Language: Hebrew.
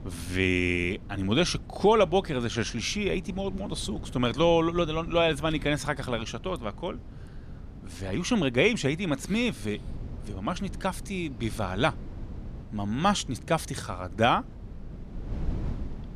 ואני מודה שכל הבוקר הזה של שלישי הייתי מאוד מאוד עסוק, זאת אומרת לא, לא, לא, לא, לא היה זמן להיכנס אחר כך לרשתות והכל, והיו שם רגעים שהייתי עם עצמי ו, וממש נתקפתי בבעלה, ממש נתקפתי חרדה,